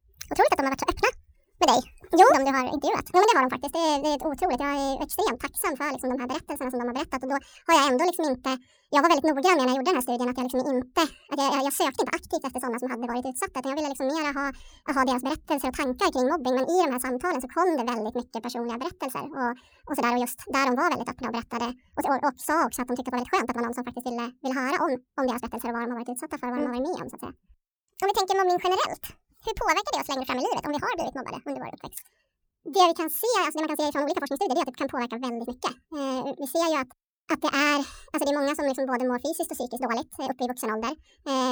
Otroligt att de har varit så öppna med dig. Jo. De du har intervjuat. jo, men det har de faktiskt. Det är, det är ett otroligt. Jag är extremt tacksam för liksom de här berättelserna som de har berättat och då har jag ändå liksom inte, jag var väldigt noggrann med när jag gjorde den här studien att jag liksom inte, att jag, jag, jag sökte inte aktivt efter sådana som hade varit utsatta utan jag ville liksom mera ha att ha deras berättelser och tankar kring mobbing men i de här samtalen så kom det väldigt mycket personliga berättelser och, och sådär och just där de var väldigt öppna och berättade och, och, och sa också att de tyckte att det var väldigt skönt att det var någon som faktiskt ville, ville höra om, om deras berättelser och vad de har varit utsatta för och vad mm. de har varit med om så att säga. Om vi tänker mobbning generellt hur påverkar det oss längre fram i livet om vi har blivit mobbade under vår uppväxt? Det vi kan se, alltså det man kan se från olika forskningsstudier det är att det kan påverka väldigt mycket. Vi ser ju att, att det är alltså det är många som liksom både mår fysiskt och psykiskt dåligt upp i vuxen ålder.